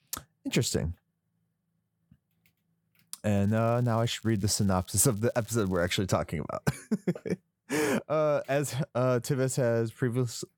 interesting. And uh, now I should read the synopsis of the episode we're actually talking about. uh, as uh, Tivis has